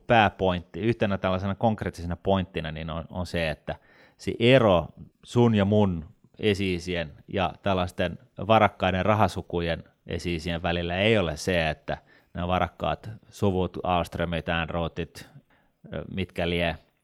pääpointti, yhtenä tällaisena konkreettisena pointtina, niin on, on, se, että se ero sun ja mun esiisien ja tällaisten varakkaiden rahasukujen esiisien välillä ei ole se, että nämä varakkaat suvut, Alströmit, rootit mitkä lie,